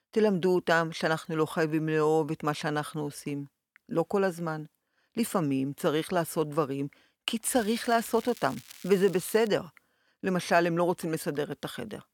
תלמדו אותם שאנחנו לא חייבים לאהוב את מה שאנחנו עושים. לא כל הזמן. לפעמים צריך לעשות דברים, כי צריך לעשות אותם, וזה בסדר. למשל, הם לא רוצים לסדר את החדר,